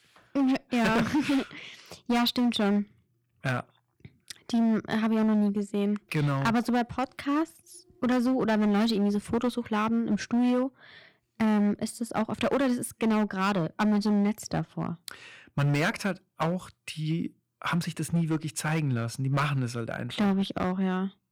Ja, ja stimmt schon. Ja die habe ich auch noch nie gesehen, genau. aber so bei Podcasts oder so oder wenn Leute irgendwie so Fotos hochladen im Studio ähm, ist das auch auf der oder das ist genau gerade aber mit so einem Netz davor. Man merkt halt auch die haben sich das nie wirklich zeigen lassen. Die machen das halt einfach. Glaube ich auch ja